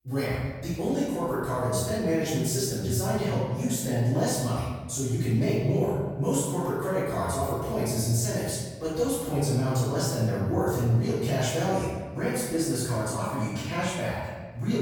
Ramp, the only corporate card and spend management system designed to help you spend less money so you can make more. Most corporate credit cards offer points as incentives, but those points amount to less than their worth in real cash value. Ramp's business cards offer you cash back.